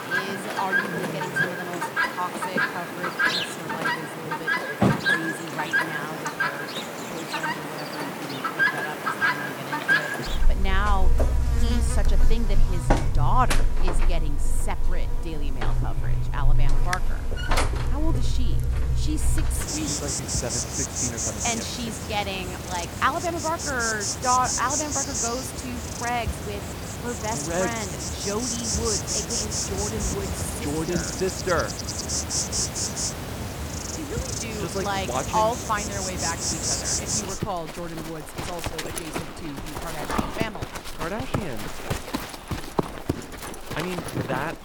is arguably getting some of the most toxic coverage because her life is a little bit Crazy right now with her boyfriend or whatever. You can look that up because I don't want to get into it. But now he's such a thing that his daughter is getting separate Daily Mail coverage. Alabama Barker, how old is she? She's sixteen. She's I think seven, 16 or seventeen. And yeah, she's 16. getting like Alabama Barker's daughter. Alabama Barker goes to Craig's with her best Craig's. friend Jody Woods, aka Jordan Woods' sister. Jordan's sister. They really do Just like, like watching- all find their way back to each other. If you recall, Jordan Woods is also adjacent to the Kardashian family. Kardashians. Yeah. I mean, that